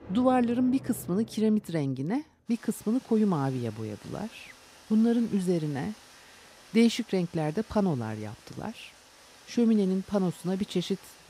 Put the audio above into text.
Duvarların bir kısmını kiremit rengine, bir kısmını koyu maviye boyadılar. Bunların üzerine değişik renklerde panolar yaptılar. Şöminenin panosuna bir çeşit